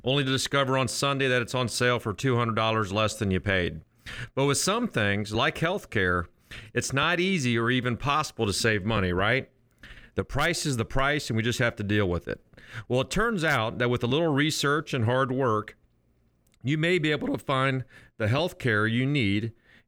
only to discover on Sunday that it's on sale for $200 less than you paid. But with some things, like healthcare care, it's not easy or even possible to save money, right? the price is the price and we just have to deal with it well it turns out that with a little research and hard work you may be able to find the health care you need